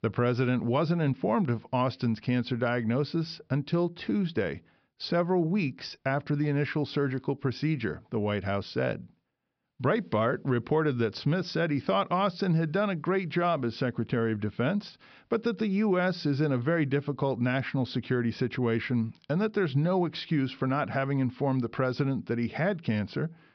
The president wasn't informed of Austin's cancer diagnosis until Tuesday, several weeks after the initial surgical procedure, the White House said. Breitbart reported that Smith said he thought Austin had done a great job as Secretary of Defense, but that the U.S. is in a very difficult national security situation and that there's no excuse for not having informed the president that he had cancer.